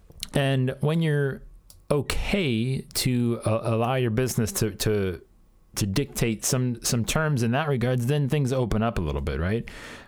and when you're okay to uh, allow your business to, to to dictate some some terms in that regards, then things open up a little bit, right?